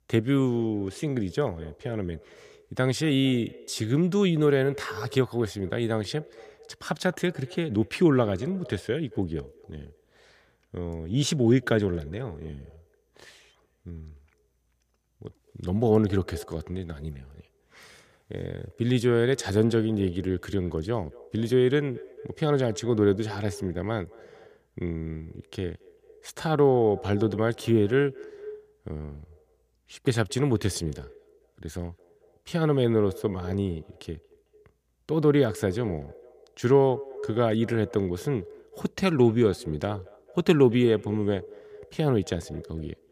데뷔 싱글이죠. 피아노맨. 이 당시에 이 지금도 이 노래는 다 기억하고 있습니다. 이 당시에 팝 차트에 그렇게 높이 올라가지는 못했어요. 이 곡이요. 예. 어, 25위까지 올랐네요. 예. 음, 뭐, 넘버원을 기록했을 것 같은데 아니네요. 예. 예, 빌리 조엘의 자전적인 얘기를 그린 거죠. 빌리 조엘은 뭐 피아노 잘 치고 노래도 잘했습니다만, 음, 이렇게 스타로 발돋움할 기회를 어, 쉽게 잡지는 못했습니다. 그래서, 피아노맨으로서 많이 이렇게 또돌이 악사죠 뭐. 주로 그가 일을 했던 곳은 호텔 로비였습니다. 호텔 로비에 보면 왜 피아노 있지 않습니까? 거기에.